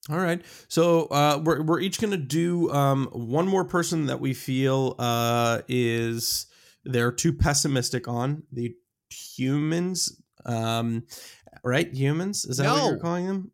All right. So uh, we're, we're each going to do um, one more person that we feel uh, is. They're too pessimistic on the humans, Um right? Humans is that no, what you're calling them?